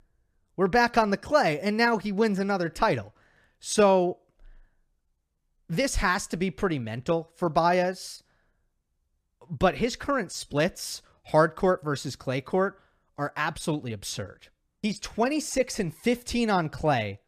We're back on the clay, and now he wins another title. So this has to be pretty mental for Baez but his current splits hard court versus clay court are absolutely absurd. He's 26 and 15 on clay.